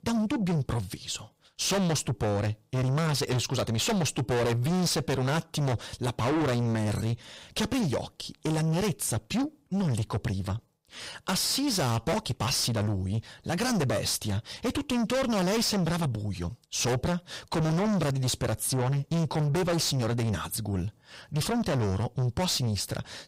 da un dubbio improvviso. Sommo stupore e rimase, eh, scusatemi, sommo stupore, vinse per un attimo la paura in Merry che aprì gli occhi e la nerezza più non li copriva. Assisa a pochi passi da lui, la grande bestia, e tutto intorno a lei sembrava buio. Sopra, come un'ombra di disperazione, incombeva il signore dei Nazgûl. Di fronte a loro, un po' a sinistra,